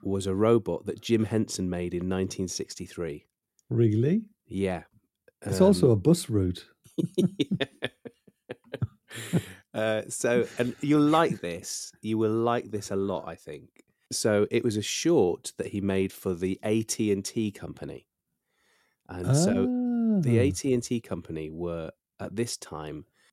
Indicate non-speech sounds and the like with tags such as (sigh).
was a robot that Jim Henson made in nineteen sixty three. Really? Yeah. It's um... also a bus route. (laughs) (yeah). (laughs) Uh, so, and you'll like this. You will like this a lot, I think. So, it was a short that he made for the AT and T company, and oh. so the AT and T company were at this time